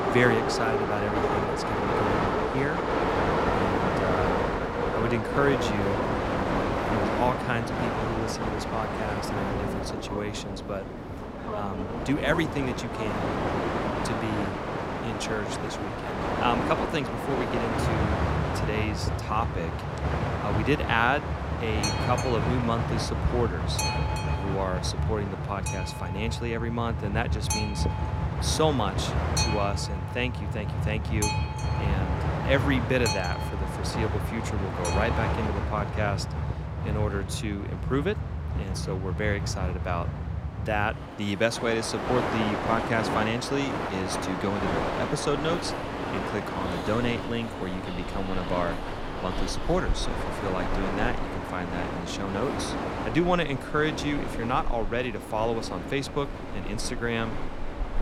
very excited about everything that's going to be going on here, and uh, I would encourage you. Um, I know there's all kinds of people who listen to this podcast and are in different situations, but um, do everything that you can to be in church this weekend. Um, a couple of things before we get into today's topic: uh, we did add a couple of new monthly supporters who are supporting the podcast financially every month, and that just means so much. To us, and thank you, thank you, thank you. And every bit of that for the foreseeable future will go right back into the podcast in order to improve it. And so, we're very excited about that. The best way to support the podcast financially is to go into the episode notes and click on the donate link where you can become one of our monthly supporters. So, if you feel like doing that, you can find that in the show notes. I do want to encourage you, if you're not already, to follow us on Facebook and Instagram.